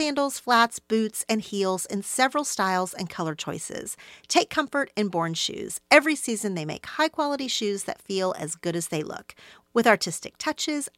flats boots and heels in several styles and color choices take comfort in born shoes every season they make high quality shoes that feel as good as they look with artistic touches,